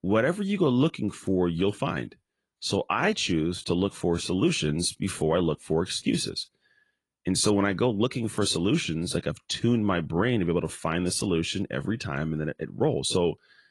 whatever you go looking for, you'll find. So I choose to look for solutions before I look for excuses. And so when I go looking for solutions, like I've tuned my brain to be able to find the solution every time and then it, it rolls. So